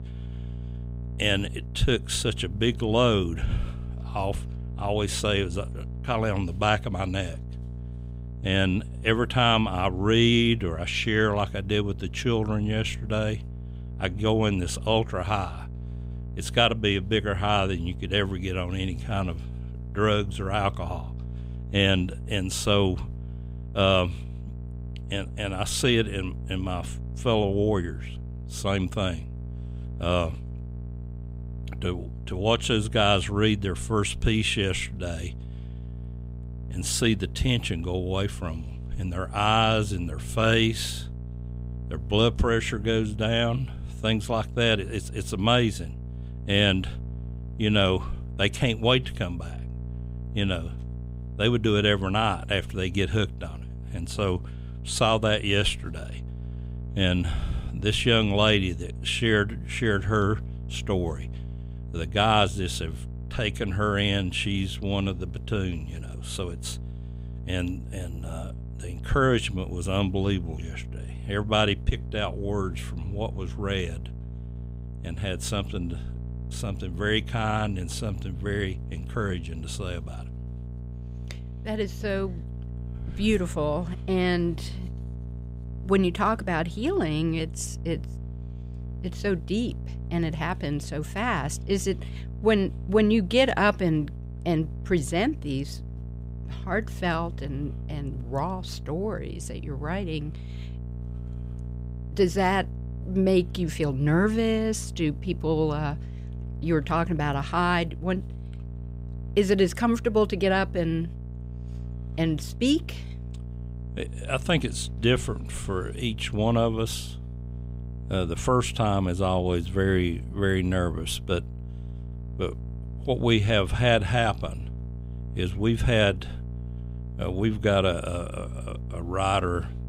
And it took such a big load off. I always say it was probably on the back of my neck. And every time I read or I share, like I did with the children yesterday, I go in this ultra high. It's got to be a bigger high than you could ever get on any kind of drugs or alcohol. And and so, um, uh, and and I see it in in my fellow warriors. Same thing. Uh. To, to watch those guys read their first piece yesterday and see the tension go away from them in their eyes, in their face, their blood pressure goes down, things like that. It's, it's amazing. And, you know, they can't wait to come back. You know, they would do it every night after they get hooked on it. And so, saw that yesterday. And this young lady that shared, shared her story. The guys just have taken her in, she's one of the platoon, you know. So it's and and uh the encouragement was unbelievable yesterday. Everybody picked out words from what was read and had something to, something very kind and something very encouraging to say about it. That is so beautiful. And when you talk about healing, it's it's it's so deep and it happens so fast. Is it when when you get up and, and present these heartfelt and, and raw stories that you're writing, does that make you feel nervous? Do people, uh, you were talking about a hide, is it as comfortable to get up and and speak? I think it's different for each one of us. Uh, the first time is always very, very nervous. But, but what we have had happen is we've had uh, we've got a a, a rider